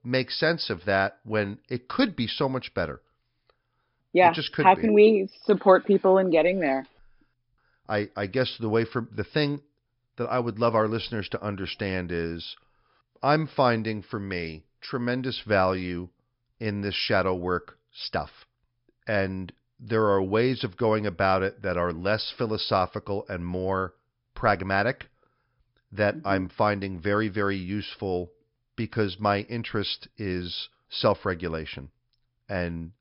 make sense of that when it could be so much better yeah just could how be. can we support people in getting there i, I guess the way for the thing that I would love our listeners to understand is I'm finding for me tremendous value in this shadow work stuff. And there are ways of going about it that are less philosophical and more pragmatic that I'm finding very, very useful because my interest is self regulation and